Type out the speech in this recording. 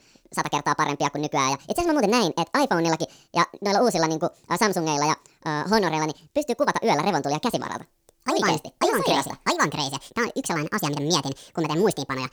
sata kertaa parempia kuin nykyään. Ja itse asiassa mä muuten näin, että iPhoneillakin ja noilla uusilla niinku Samsungilla ja honorella Honorilla niin pystyy kuvata yöllä revontulia käsivaralta. Aivan kreisiä. Aivan Tämä on yksi sellainen asia, mitä mä mietin, kun mä teen muistiinpanoja